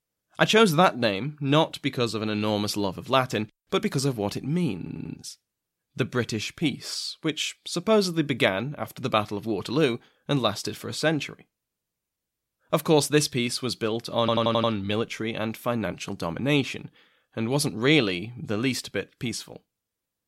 I chose that name not because of an enormous love of Latin, but because of what it means the British Peace, which supposedly began after the Battle of Waterloo and lasted for a century. Of course, this peace was built on military and financial domination and wasn't really the least bit peaceful.